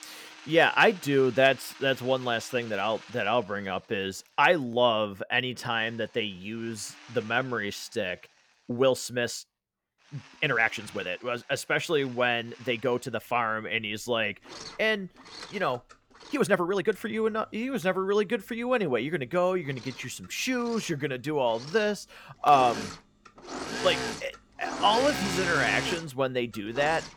Yeah, I do. That's, that's one last thing that I'll, that I'll bring up is I love any time that they use the memory stick. Will Smith's, interactions with it was especially when they go to the farm and he's like and you know he was never really good for you and he was never really good for you anyway you're going to go you're going to get you some shoes you're going to do all this um like it, all of his interactions when they do that